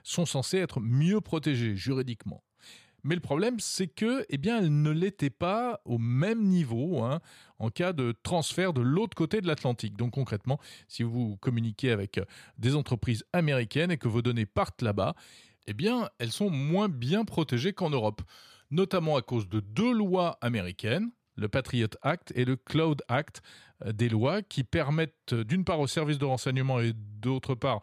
sont censées être mieux protégées juridiquement. Mais le problème, c'est qu'elles eh ne l'étaient pas au même niveau hein, en cas de transfert de l'autre côté de l'Atlantique. Donc concrètement, si vous communiquez avec des entreprises américaines et que vos données partent là-bas, eh bien, elles sont moins bien protégées qu'en Europe, notamment à cause de deux lois américaines le Patriot Act et le Cloud Act, euh, des lois qui permettent d'une part aux services de renseignement et d'autre part